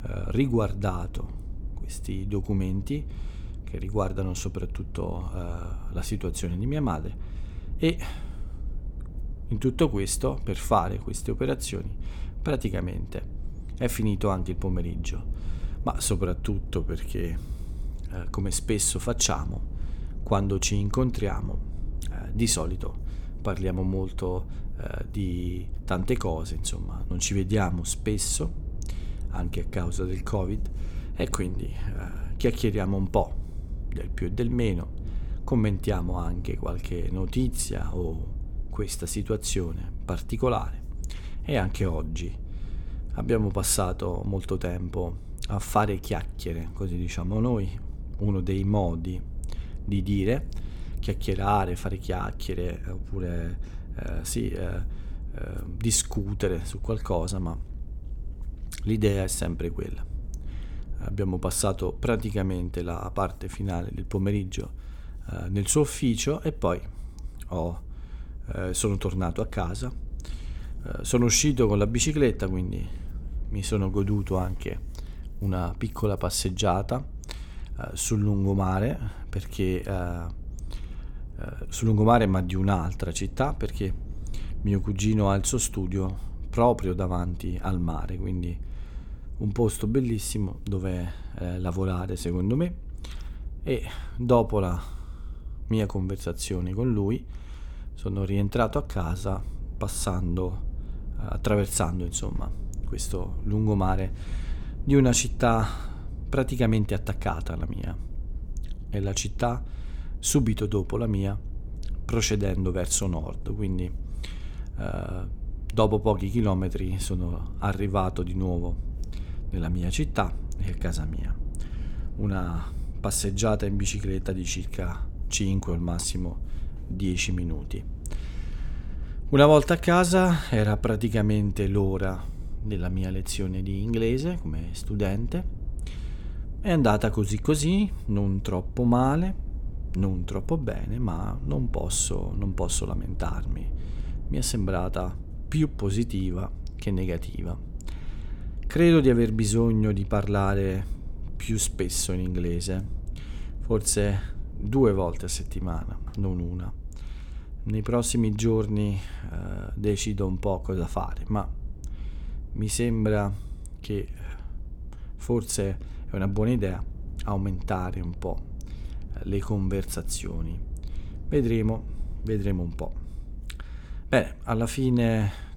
eh, riguardato questi documenti che riguardano soprattutto eh, la situazione di mia madre e in tutto questo, per fare queste operazioni, praticamente è finito anche il pomeriggio. Ma soprattutto perché. Uh, come spesso facciamo quando ci incontriamo uh, di solito parliamo molto uh, di tante cose insomma non ci vediamo spesso anche a causa del covid e quindi uh, chiacchieriamo un po del più e del meno commentiamo anche qualche notizia o questa situazione particolare e anche oggi abbiamo passato molto tempo a fare chiacchiere così diciamo noi uno dei modi di dire, chiacchierare, fare chiacchiere oppure eh, si, sì, eh, eh, discutere su qualcosa, ma l'idea è sempre quella. Abbiamo passato praticamente la parte finale del pomeriggio eh, nel suo ufficio, e poi ho eh, sono tornato a casa. Eh, sono uscito con la bicicletta, quindi mi sono goduto anche una piccola passeggiata sul lungomare perché eh, eh, sul lungomare ma di un'altra città perché mio cugino ha il suo studio proprio davanti al mare quindi un posto bellissimo dove eh, lavorare secondo me e dopo la mia conversazione con lui sono rientrato a casa passando eh, attraversando insomma questo lungomare di una città praticamente attaccata alla mia e la città subito dopo la mia procedendo verso nord quindi eh, dopo pochi chilometri sono arrivato di nuovo nella mia città e a casa mia una passeggiata in bicicletta di circa 5 al massimo 10 minuti una volta a casa era praticamente l'ora della mia lezione di inglese come studente è andata così così, non troppo male, non troppo bene, ma non posso, non posso lamentarmi. Mi è sembrata più positiva che negativa. Credo di aver bisogno di parlare più spesso in inglese, forse due volte a settimana, non una. Nei prossimi giorni eh, decido un po' cosa fare, ma mi sembra che forse è una buona idea aumentare un po' le conversazioni. Vedremo, vedremo un po'. Bene, alla fine